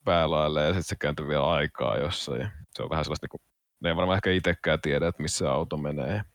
päällä ja sitten se kääntyi vielä aikaa jossain. Se on vähän sellaista, ne niin ei varmaan ehkä itsekään tiedä, että missä auto menee.